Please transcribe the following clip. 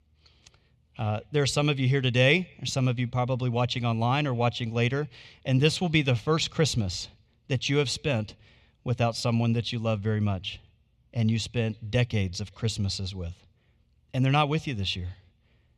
Uh, there are some of you here today, or some of you probably watching online or watching later, and this will be the first Christmas that you have spent without someone that you love very much, and you spent decades of Christmases with. And they're not with you this year.